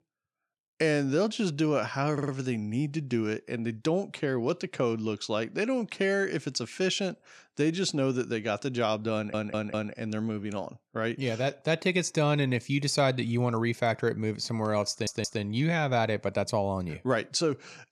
and they'll just do it however they need to do it and they don't care what the code looks like they don't care if it's efficient they just know that they got the job done and they're moving on right yeah that that ticket's done and if you decide that you want to refactor it move it somewhere else then you have at it but that's all on you right so